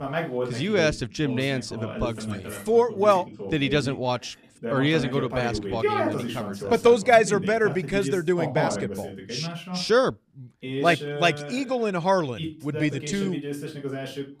you asked if jim nance if it bugs me for, for well that he doesn't watch or he doesn't go to a basketball game then he covers that but those guys are better because they're doing basketball Sh- sure like, like like eagle and harlan would be the two